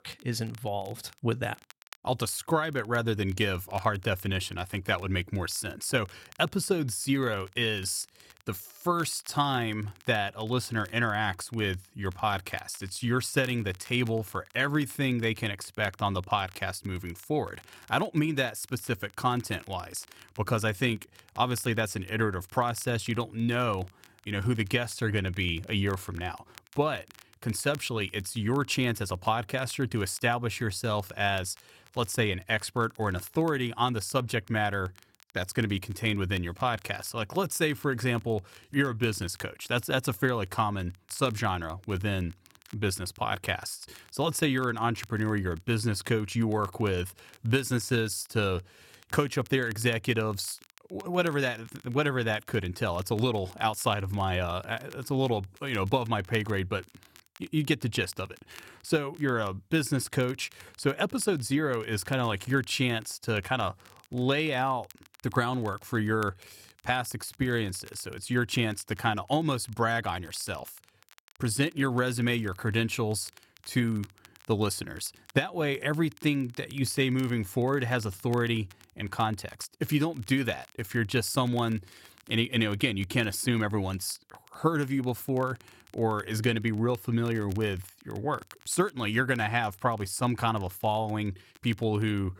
is involved with that? I'll describe it rather than give a hard definition. I think that would make more sense. So, episode 0 is the first time that a listener interacts with your podcast. It's you're setting the table for everything they can expect on the podcast moving forward. I don't mean that specific content-wise because I think obviously that's an iterative process. You don't know, you know who the guests are going to be a year from now. But Conceptually, it's your chance as a podcaster to establish yourself as, let's say, an expert or an authority on the subject matter that's going to be contained within your podcast. Like, let's say, for example, you're a business coach. That's that's a fairly common subgenre within business podcasts. So, let's say you're an entrepreneur, you're a business coach, you work with businesses to coach up their executives, whatever that whatever that could entail. It's a little outside of my, uh, it's a little you know above my pay grade, but you get the gist of it. So, you're a business coach. So, episode zero is kind of like your chance to kind of lay out the groundwork for your past experiences. So, it's your chance to kind of almost brag on yourself, present your resume, your credentials to the listeners. That way everything that you say moving forward has authority and context. If you don't do that, if you're just someone and you know again, you can't assume everyone's heard of you before or is going to be real familiar with your work. Certainly, you're going to have probably some kind of a following people who